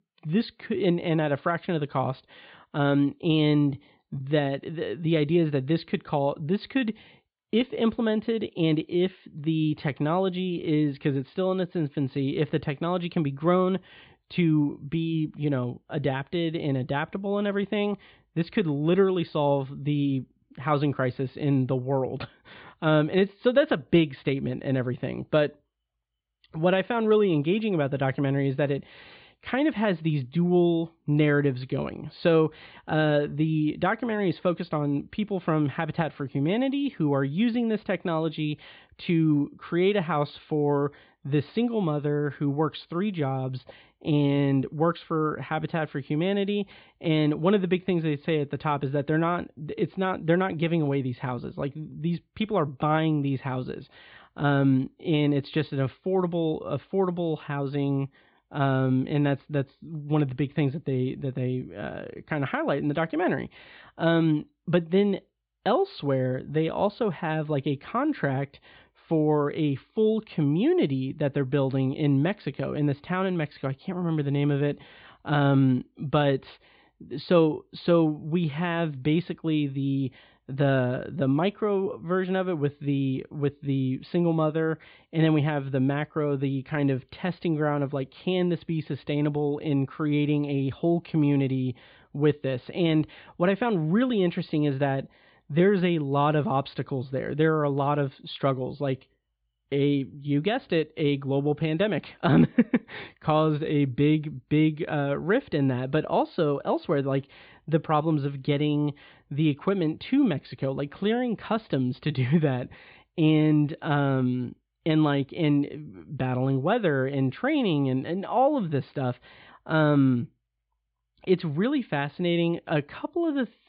this could and, and at a fraction of the cost um, and that the, the idea is that this could call this could if implemented and if the technology is because it's still in its infancy, if the technology can be grown, to be you know adapted and adaptable and everything this could literally solve the housing crisis in the world um, and it's so that's a big statement and everything but what i found really engaging about the documentary is that it Kind of has these dual narratives going. So uh, the documentary is focused on people from Habitat for Humanity who are using this technology to create a house for this single mother who works three jobs and works for Habitat for Humanity. And one of the big things they say at the top is that they're not—it's not—they're not giving away these houses. Like these people are buying these houses, um, and it's just an affordable, affordable housing. Um, and that's that's one of the big things that they that they uh kind of highlight in the documentary. um but then elsewhere, they also have like a contract for a full community that they're building in Mexico in this town in Mexico. I can't remember the name of it um but so so we have basically the the the micro version of it with the with the single mother and then we have the macro the kind of testing ground of like can this be sustainable in creating a whole community with this and what i found really interesting is that there's a lot of obstacles there there are a lot of struggles like a you guessed it, a global pandemic um, caused a big, big uh rift in that. But also elsewhere, like the problems of getting the equipment to Mexico, like clearing customs to do that, and um and like in battling weather and training and, and all of this stuff. Um it's really fascinating. A couple of the